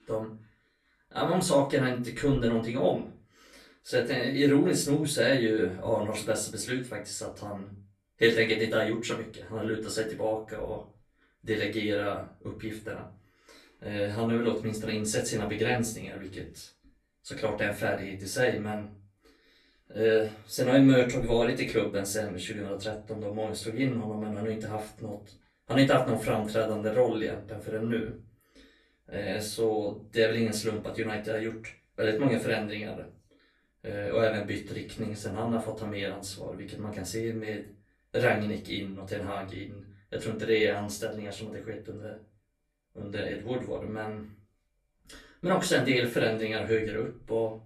om om saker han inte kunde någonting om. Så tänkte, ironiskt nog så är ju Arnolds bästa beslut faktiskt att han helt enkelt inte har gjort så mycket. Han har lutat sig tillbaka och delegera uppgifterna. Han har väl åtminstone insett sina begränsningar vilket såklart är en färdighet i sig men sen har ju Mörtag varit i klubben sen 2013 då Måns tog in honom men han har inte haft något han har inte haft någon framträdande roll egentligen förrän nu så det är väl ingen slump att United har gjort väldigt många förändringar och även bytt riktning sen han har fått ta mer ansvar vilket man kan se med Rangnick in och Ten Hag in jag tror inte det är anställningar som har skett under under Edward. Var det, men men också en del förändringar högre upp och